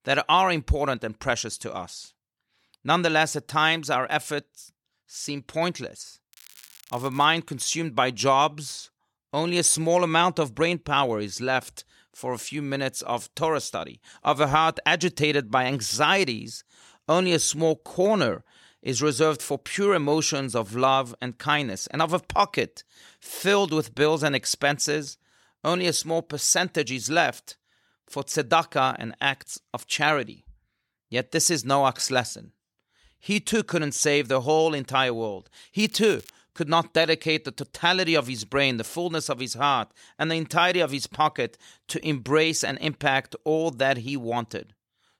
that are important and precious to us. Nonetheless, at times our efforts seem pointless. Of a mind consumed by jobs, only a small amount of brain power is left for a few minutes of Torah study. Of a heart agitated by anxieties, only a small corner is reserved for pure emotions of love and kindness. And of a pocket filled with bills and expenses, only a small percentage is left for tzedakah and acts of charity. Yet this is Noach's lesson. He too couldn't save the whole entire world. He too could not dedicate the totality of his brain, the fullness of his heart, and the entirety of his pocket to embrace and impact all that he wanted.